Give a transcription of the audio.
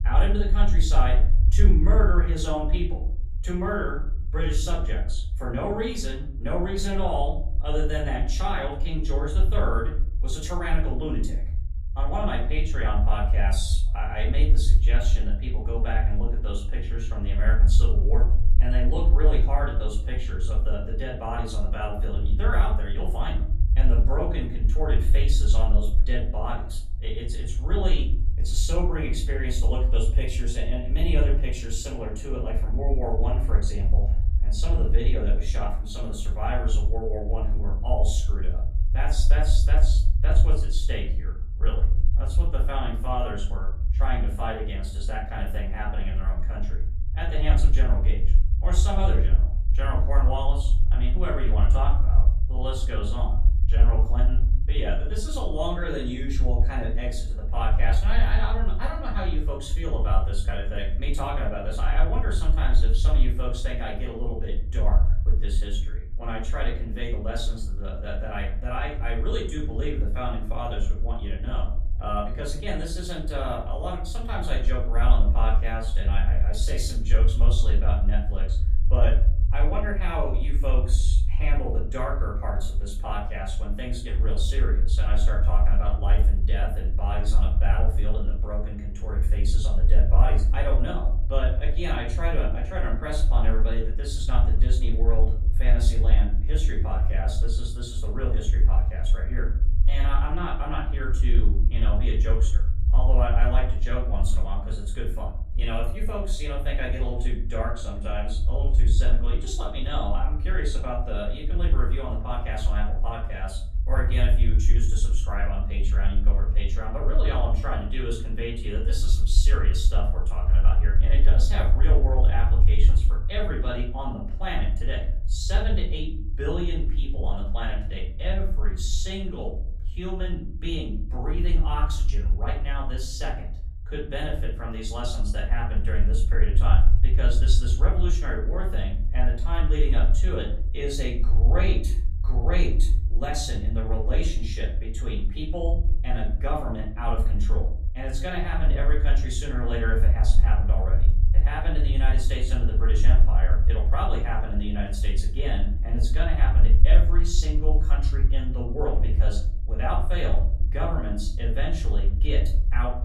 out into the countryside to murder his own people, to murder British subjects, for no reason, no reason at all. Other than that child, King George III was a tyrannical lunatic. On one of my Patreon podcasts, I made the suggestion that people go back and look at those pictures from the American Civil War, and they look really hard at those pictures of the the dead bodies on the battlefield, and they're out there. You'll find them, and the broken, contorted faces on those dead bodies. It's it's really. It's a sobering experience to look at those pictures, and many other pictures similar to it, like from World War I, for example, and some of the video that was shot from some of the survivors of World War I who were all screwed up. That's, that's, that's, that's what's at stake here, really. That's what the Founding Fathers were trying to fight against, is that kind of thing happening in their own country, at the hands of General Gage, or some other general, General Cornwallis, I mean, whoever you want to talk about, the list goes on. General Clinton? But yeah, this is a longer than usual kind of exit to the podcast, and I, I don't, I don't know how you folks feel about this kind of thing. Me talking about this, I, I wonder sometimes if some of you folks think I get a little bit dark with this history when I try to convey the lessons that the that, that I that I, I really do believe the founding fathers would want you to know. Uh, because again, this isn't uh, a lot of. Sometimes I joke around on the podcast, and I I say some jokes mostly about Netflix, but. I wonder how you folks handle the darker parts of this podcast when things get real serious and I start talking about life and death and bodies on a battlefield and the broken contorted faces on the dead bodies. I don't know. But again, I try to I try to impress upon everybody that this is not the Disney World Fantasyland history podcast. This is this is the real history podcast right here. And I, I'm not I'm not here to, you know, be a jokester. Although I, I like to joke once in a while because it's good fun. You know, if you folks, you know, think I get a little too dark sometimes, a little too cynical, you just let me know. I'm curious about the you can leave a review on the podcast on Apple Podcasts. Or again, if you choose to subscribe on Patreon, you can go over to Patreon. But really all I'm trying to do is convey to you that this is some serious stuff we're talking about here, and it does have real world applications for everybody on the planet today. Seven to eight billion people on the planet today, every single human being breathing oxygen right now this second could benefit from these lessons that happened during this period of time because this this revolutionary war thing and the time leading up to it is a great great lesson in the relationship between people and a government out of control and it's going to happen to every country sooner or later if it hasn't happened already it happened in the United States under the British Empire, it'll probably happen in the United States again, and it's going to happen to every single country in the world because without fail, governments eventually get out